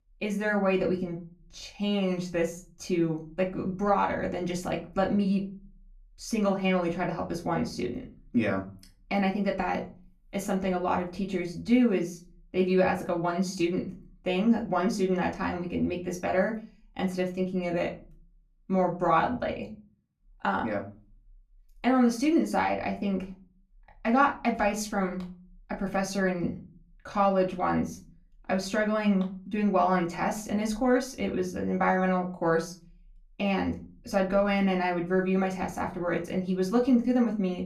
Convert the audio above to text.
is there a way that we can change this to like broader than just like let me single-handedly try to help this one student yeah and I think that that is something a lot of teachers do is they view it as like a one student thing, like one student at a time. We can make this better instead of thinking of it more broadly. Um, yeah. And on the student side, I think I got advice from a professor in college once. I was struggling doing well on tests in his course. It was an environmental course, and so I'd go in and I would review my tests afterwards, and he was looking through them with me,